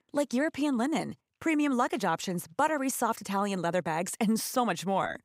like European linen, premium luggage options, buttery soft Italian leather bags, and so much more.